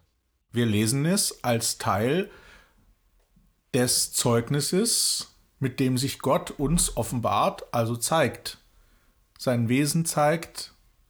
Wir lesen es als Teil des Zeugnisses, mit dem sich Gott uns offenbart, also zeigt. Sein Wesen zeigt,